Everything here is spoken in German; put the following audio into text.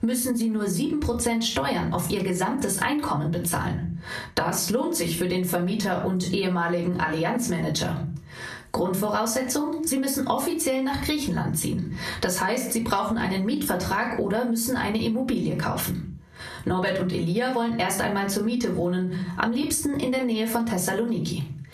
müssen sie nur sieben Prozent Steuern auf ihr gesamtes Einkommen bezahlen. Das lohnt sich für den Vermieter und ehemaligen Allianzmanager. Grundvoraussetzung, sie müssen offiziell nach Griechenland ziehen. Das heißt, sie brauchen einen Mietvertrag oder müssen eine Immobilie kaufen. Norbert und Elia wollen erst einmal zur Miete wohnen, am liebsten in der Nähe von Thessaloniki.